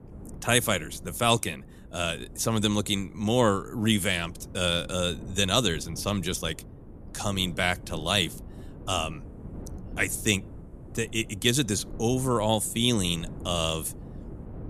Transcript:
TIE Fighters, the Falcon, uh, some of them looking more revamped uh, uh, than others, and some just like coming back to life. Um, I think that it, it gives it this overall feeling of